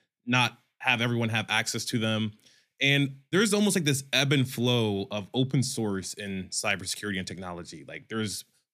not have everyone have access to them. And there's almost like this ebb and flow of open source in cybersecurity and technology. Like there's